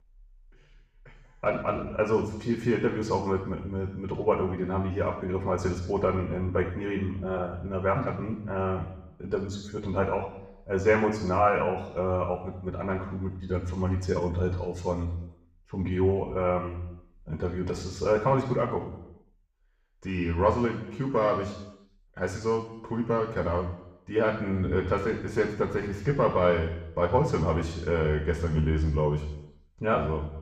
also viel, viel Interviews auch mit mit mit Robert irgendwie, den haben die hier abgegriffen, als sie das Boot dann in, bei Knirin äh, in der Werft hatten, äh, Interviews geführt und halt auch äh, sehr emotional auch, äh, auch mit, mit anderen Crew, dann von Malizia und halt auch von von Geo. Äh, Interview, das ist, äh, kann man sich gut angucken. Die Rosalind Cooper habe ich, heißt sie so? Cooper, keine Ahnung. Die hatten, äh, tats- ist jetzt tatsächlich Skipper bei, bei Holzheim, habe ich äh, gestern gelesen, glaube ich. Ja. Also,